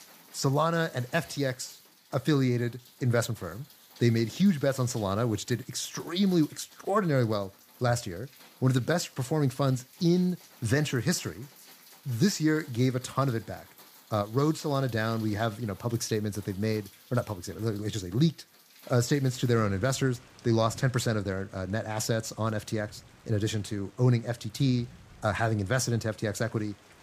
Solana and FTX. Affiliated investment firm. They made huge bets on Solana, which did extremely, extraordinarily well last year. One of the best performing funds in venture history. This year gave a ton of it back, uh, rode Solana down. We have you know public statements that they've made, or not public statements, they just a leaked uh, statements to their own investors. They lost 10% of their uh, net assets on FTX, in addition to owning FTT, uh, having invested into FTX equity,